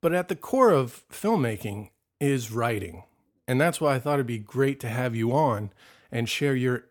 but at the core of filmmaking is writing and that's why i thought it'd be great to have you on and share your